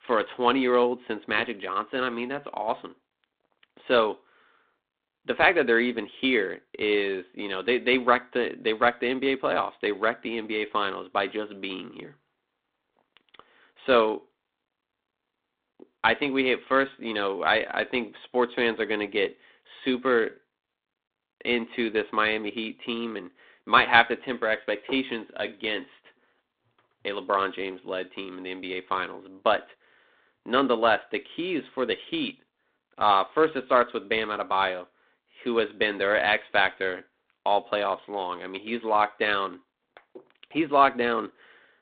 for a 20 year old since Magic Johnson. I mean, that's awesome. So, the fact that they're even here is, you know, they they wrecked the, they wrecked the NBA playoffs. They wrecked the NBA finals by just being here. So I think we hit first, you know, I, I think sports fans are going to get super into this Miami Heat team and might have to temper expectations against a LeBron James led team in the NBA finals, but nonetheless, the keys for the Heat uh first it starts with Bam Adebayo who has been their x factor all playoffs long. I mean, he's locked down. He's locked down